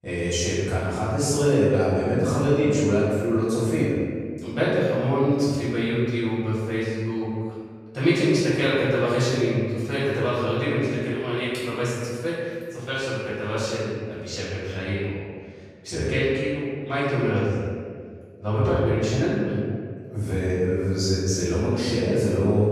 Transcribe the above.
של כאן 11, אלא באמת החרדים, שאולי הם אפילו לא צופים. בטח, המון צופים ביוטיוב, בפייסבוק. תמיד כשאני מסתכל על כתבה, אחרי שאני צופה כתבה על חרדים, אני מסתכל, אני אומר, אני עקיבא וייס הצופה, צופה עכשיו בכתבה של אבישי בן חיים, או כן. מסתכל כאילו, מה הייתי אומר על זה? והרבה פעמים אני משנה דברים. וזה לא מקשה? זה לא